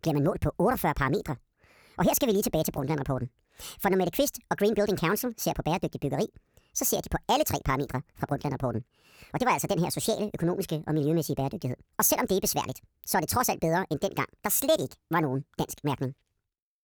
bliver man målt på 48 parametre. Og her skal vi lige tilbage til Brundtland-rapporten. For når Mette Kvist og Green Building Council ser på bæredygtig byggeri, så ser de på alle tre parametre fra Brundtland-rapporten. Og det var altså den her sociale, økonomiske og miljømæssige bæredygtighed. Og selvom det er besværligt, så er det trods alt bedre end den gang, der slet ikke var nogen dansk mærkning.